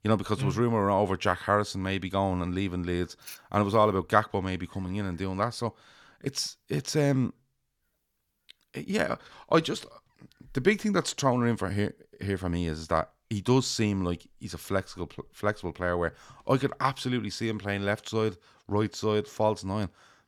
You know, because mm. there was rumor over Jack Harrison maybe going and leaving Leeds, and it was all about Gakbo maybe coming in and doing that. So, it's it's um, yeah. I just the big thing that's thrown her in for here here for me is, is that he does seem like he's a flexible flexible player where I could absolutely see him playing left side, right side, false